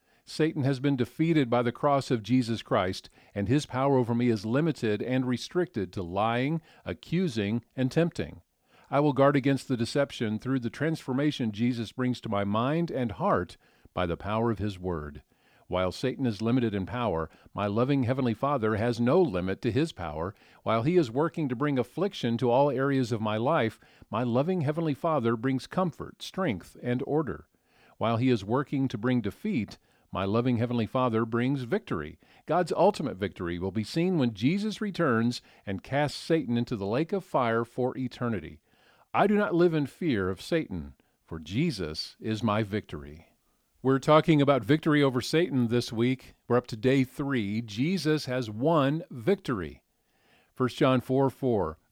Satan has been defeated by the cross of Jesus Christ, and his power over me is limited and restricted to lying, accusing, and tempting. I will guard against the deception through the transformation Jesus brings to my mind and heart by the power of his word. While Satan is limited in power, my loving Heavenly Father has no limit to his power. While he is working to bring affliction to all areas of my life, my loving Heavenly Father brings comfort, strength, and order. While he is working to bring defeat, my loving Heavenly Father brings victory. God's ultimate victory will be seen when Jesus returns and casts Satan into the lake of fire for eternity. I do not live in fear of Satan, for Jesus is my victory. We're talking about victory over Satan this week. We're up to day three. Jesus has won victory. 1 John four four.